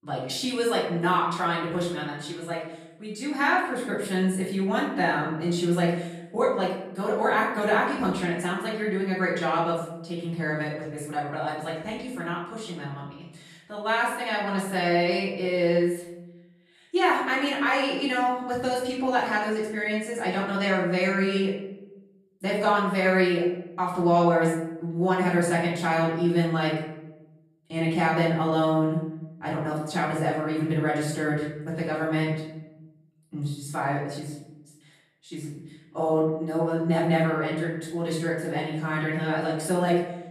Like she was like not trying to push me on them. She was like, we do have prescriptions if you want them. And she was like, or like go to or ac- go to acupuncture. And it sounds like you're doing a great job of taking care of it with this whatever. But I was like, thank you for not pushing them on me. The last thing I want to say is. Yeah. I mean, I, you know, with those people that had those experiences, I don't know. They are very, they've gone very off the wall. Whereas one had her second child, even like in a cabin alone. I don't know if the child has ever even been registered with the government. And she's five. She's, she's old. No one have never entered school districts of any kind or anything like that. Like, so like,